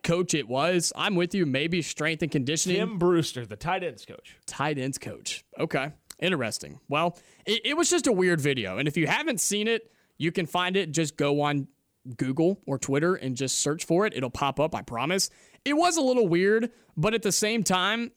coach it was. I'm with you. Maybe strength and conditioning. Tim Brewster, the tight ends coach. Tight ends coach. Okay, interesting. Well, it, it was just a weird video. And if you haven't seen it, you can find it. Just go on Google or Twitter and just search for it. It'll pop up. I promise. It was a little weird, but at the same time,